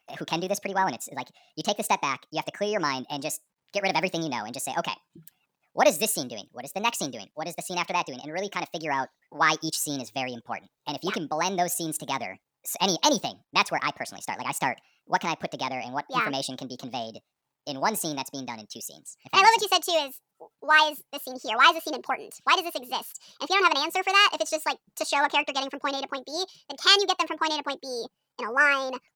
who can do this pretty well. And it's like, you take the step back, you have to clear your mind and just get rid of everything you know and just say, "Okay. What is this scene doing? What is the next scene doing? What is the scene after that doing?" and really kind of figure out why each scene is very important. And if you yeah. can blend those scenes together, any anything, that's where I personally start. Like I start, "What can I put together and what yeah. information can be conveyed in one scene that's being done in two scenes?" And I love so. what you said too is why is this scene here? Why is this scene important? Why does this exist? And if you don't have an answer for that, if it's just like to show a character getting from point A to point B, then can you get them from point A to point B in a line